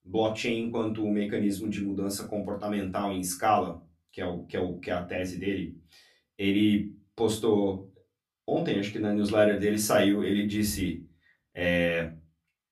blockchain Enquanto o um mecanismo de mudança comportamental em escala, que é o, que, é o, que é a tese dele. Ele postou ontem, acho que na newsletter dele saiu. Ele disse: é,